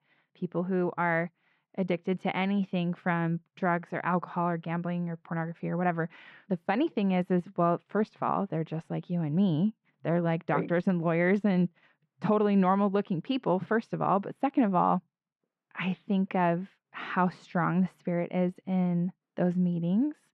people who are addicted to anything from drugs or alcohol or gambling or pornography or whatever the funny thing is is well first of all they're just like you and me they're like doctors right. and lawyers and totally normal looking people first of all but second of all I think of how strong the Spirit is in those meetings